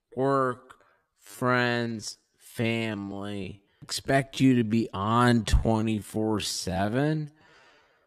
Work, friends, family, expect you to be on 24 7.